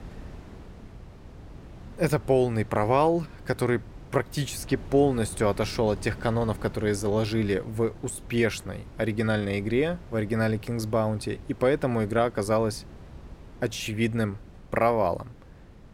это полный провал, который практически полностью отошел от тех канонов, которые заложили в успешной оригинальной игре, в оригинале King's Bounty, и поэтому игра оказалась очевидным провалом.